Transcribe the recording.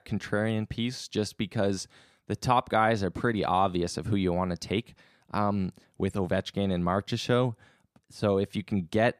contrarian piece just because the top guys are pretty obvious of who you want to take um with Ovechkin and Marcha Show. So if you can get uh